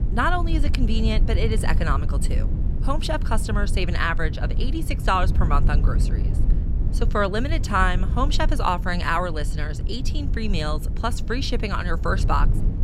Not only is it convenient, but it is economical too. Home Chef customers save an average of $86 per month on groceries. So for a limited time, Home Chef is offering our listeners 18 free meals plus free shipping on your first box